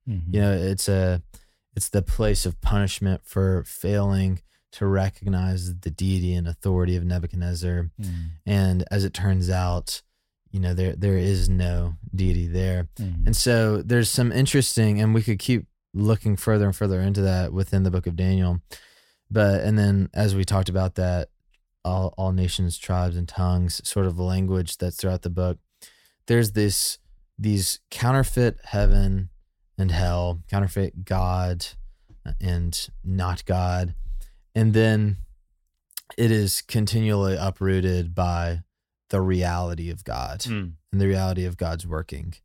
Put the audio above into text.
You know, it's a, it's the place of punishment for failing to recognize the deity and authority of nebuchadnezzar mm. and as it turns out you know there, there is no deity there mm. and so there's some interesting and we could keep looking further and further into that within the book of daniel but and then as we talked about that all, all nations tribes and tongues sort of the language that's throughout the book there's this these counterfeit heaven and hell counterfeit god and not god and then it is continually uprooted by the reality of God mm. and the reality of God's working.